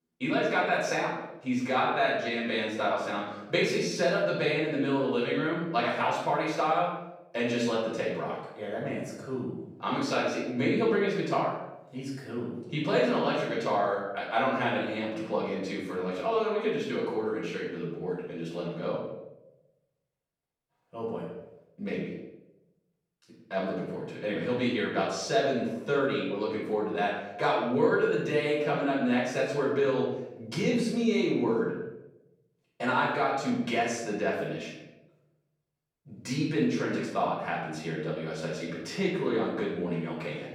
Eli's got that sound. He's got that jam band style sound. Basically, set up the band in the middle of the living room, like a house party style, and just let the tape rock. Yeah, that man's cool. I'm excited to see. Maybe he'll bring his guitar he's cool he plays an electric guitar I, I don't have an amp to plug into for an electric oh we could just do a quarter inch straight into the board and just let him go oh boy maybe i'm looking forward to it anyway he'll be here about 7 30 we're looking forward to that got word of the day coming up next that's where bill gives me a word and i've got to guess the definition deep intrinsic thought happens here at wsic particularly on good morning lkn